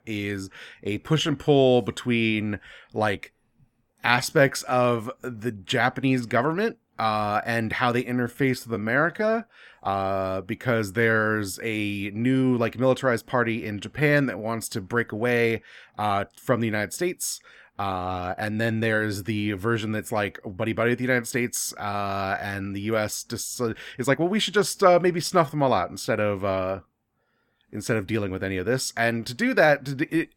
is a push and pull between like aspects of the japanese government uh, and how they interface with america uh, because there's a new, like militarized party in Japan that wants to break away uh, from the United States, uh, and then there's the version that's like buddy buddy with the United States, uh, and the U.S. just uh, is like, well, we should just uh, maybe snuff them all out instead of uh, instead of dealing with any of this. And to do that, to d-